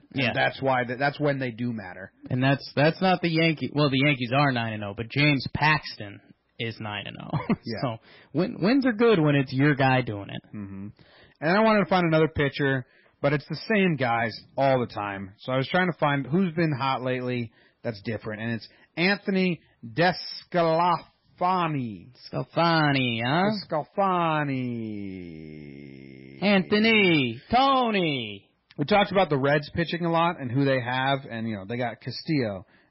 yeah, that's why th- that's when they do matter and that's that's not the Yankee well the Yankees are nine and0, but James Paxton is nine and oh so when wins are good when it's your guy doing it mm-hmm. and I wanted to find another pitcher. But it's the same guys all the time. So I was trying to find who's been hot lately that's different. And it's Anthony Descalafani. Descalafani, huh? Descalfani. Anthony Tony. We talked about the Reds pitching a lot and who they have. And, you know, they got Castillo.